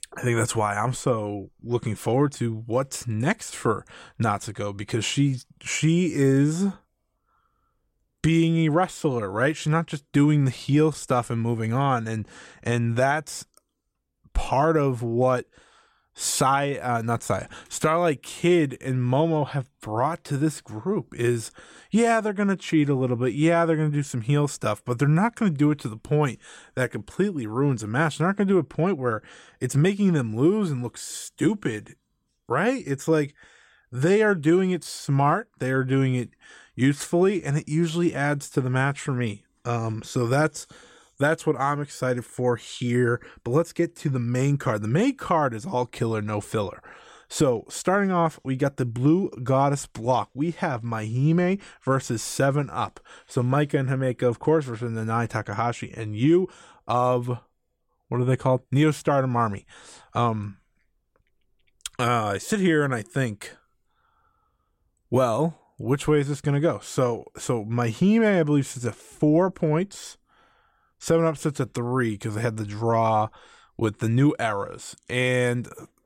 I think that's why I'm so looking forward to what's next for Natsuko because she she is. Being a wrestler, right? She's not just doing the heel stuff and moving on, and and that's part of what Sai, uh, not Sai, Starlight Kid and Momo have brought to this group. Is yeah, they're gonna cheat a little bit. Yeah, they're gonna do some heel stuff, but they're not gonna do it to the point that completely ruins a the match. They're not gonna do it to a point where it's making them lose and look stupid, right? It's like they are doing it smart. They are doing it. Usefully, and it usually adds to the match for me. Um, so that's that's what I'm excited for here. But let's get to the main card. The main card is all killer, no filler. So starting off, we got the Blue Goddess block. We have Mahime versus Seven Up. So Micah and Himeka, of course, versus Nanai Takahashi and you of what are they called? Neo Stardom Army. Um, uh, I sit here and I think, well. Which way is this going to go? So, so Hime, I believe, sits at four points. Seven-ups sits at three because they had the draw with the new eras. And,